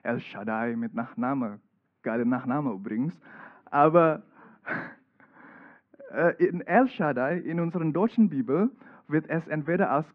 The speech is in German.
El Shaddai mit Nachname. Keine Nachname übrigens. Aber... In El Shaddai, in unserer deutschen Bibel, wird es entweder als